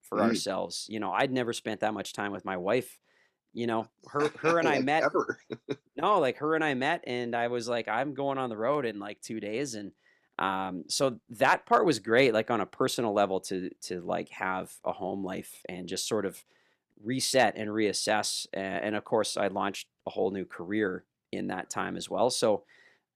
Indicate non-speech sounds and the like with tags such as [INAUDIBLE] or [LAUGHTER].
for right. ourselves. You know, I'd never spent that much time with my wife. You know, her her [LAUGHS] I and I met. Ever. [LAUGHS] no, like her and I met, and I was like, I'm going on the road in like two days, and. Um, so that part was great, like on a personal level, to to like have a home life and just sort of reset and reassess. And of course, I launched a whole new career in that time as well. So